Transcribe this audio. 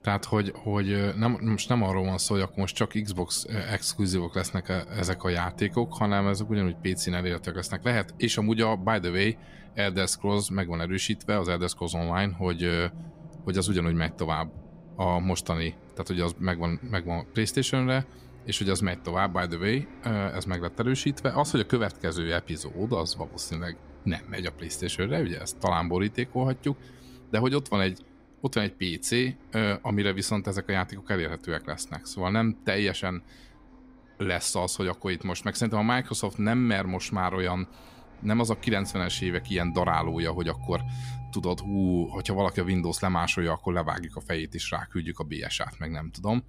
Tehát, hogy, hogy, nem, most nem arról van szó, hogy akkor most csak Xbox exkluzívok lesznek ezek a játékok, hanem ezek ugyanúgy PC-n elérhetők lesznek. Lehet, és amúgy a by the way, Elder Scrolls meg van erősítve, az Elder Scrolls online, hogy, hogy az ugyanúgy megy tovább a mostani, tehát hogy az megvan, megvan Playstation-re, és hogy az megy tovább, by the way, ez meg lett erősítve. Az, hogy a következő epizód, az valószínűleg nem megy a Playstation-re, ugye ezt talán borítékolhatjuk, de hogy ott van, egy, ott van egy PC, amire viszont ezek a játékok elérhetőek lesznek. Szóval nem teljesen lesz az, hogy akkor itt most meg. Szerintem a Microsoft nem mer most már olyan, nem az a 90-es évek ilyen darálója, hogy akkor tudod, hú, hogyha valaki a Windows lemásolja, akkor levágjuk a fejét és ráküldjük a bs meg nem tudom.